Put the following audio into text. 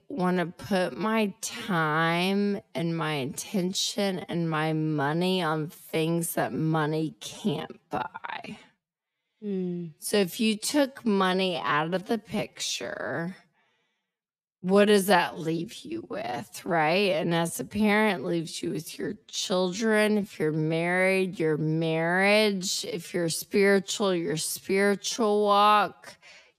want to put my time and my intention and my money on things that money can't buy. Mm. So if you took money out of the picture, what does that leave you with? Right. And as a parent, it leaves you with your children, if you're married, your marriage, if you're spiritual, your spiritual walk,